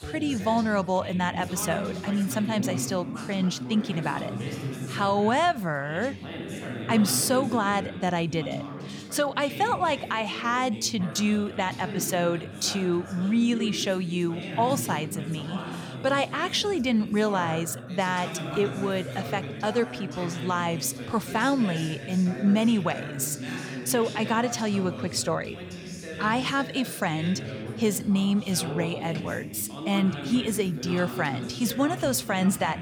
pretty vulnerable in that episode. I mean, sometimes I still cringe thinking about it. However, I'm so glad that I did it. So I felt like I had to do that episode to really show you all sides of me, but I actually didn't realize that it would affect other people's lives profoundly in many ways. So, I got to tell you a quick story. I have a friend. His name is Ray Edwards, and he is a dear friend. He's one of those friends that